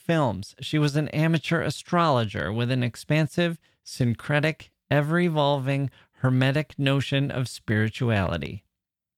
films. She was an amateur astrologer with an expansive, syncretic, ever evolving, hermetic notion of spirituality.